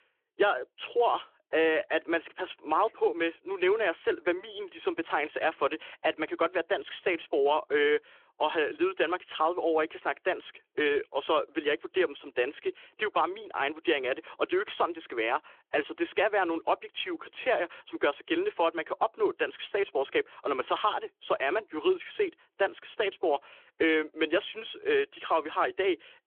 jeg tror, øh, at man skal passe meget på med, nu nævner jeg selv, hvad min ligesom, betegnelse er for det, at man kan godt være dansk statsborger, øh, og have levet i Danmark i 30 år, og ikke kan snakke dansk, øh, og så vil jeg ikke vurdere dem som danske. Det er jo bare min egen vurdering af det, og det er jo ikke sådan, det skal være. Altså, det skal være nogle objektive kriterier, som gør sig gældende for, at man kan opnå dansk statsborgerskab, og når man så har det, så er man juridisk set dansk statsborger. Øh, men jeg synes, øh, de krav, vi har i dag,